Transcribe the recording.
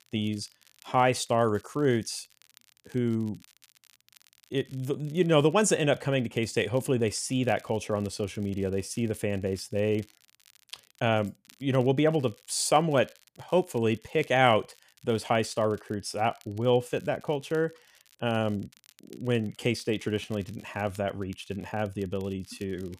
these high star recruits who. It, the, you know the ones that end up coming to K State. Hopefully, they see that culture on the social media. They see the fan base. They, um, you know, will be able to somewhat hopefully pick out those high star recruits that will fit that culture. Um, when K State traditionally didn't have that reach, didn't have the ability to